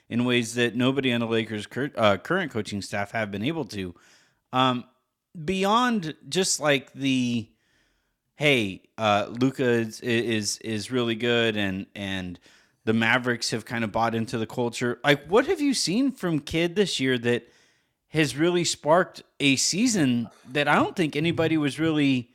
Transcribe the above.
in ways that nobody on the Lakers' cur- uh, current coaching staff have been able to, um, beyond just like the hey, uh, Luca is, is is really good and and the Mavericks have kind of bought into the culture. Like, what have you seen from Kid this year that has really sparked a season that I don't think anybody was really.